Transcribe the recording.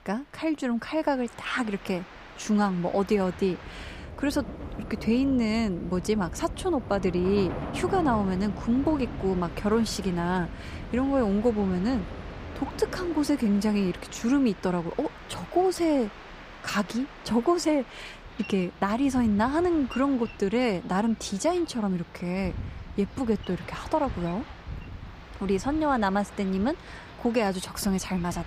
칼주름, 칼각을 딱 이렇게 중앙, 뭐, 어디, 어디. 그래서 이렇게 돼 있는 뭐지, 막 사촌 오빠들이 휴가 나오면은 군복 입고 막 결혼식이나 이런 거에 온거 보면은 독특한 곳에 굉장히 이렇게 주름이 있더라고요. 어? 저 곳에 각이? 저 곳에 이렇게 날이 서 있나? 하는 그런 곳들에 나름 디자인처럼 이렇게 예쁘게 또 이렇게 하더라고요. 우리 선녀와 남마스테님은 곡에 아주 적성에 잘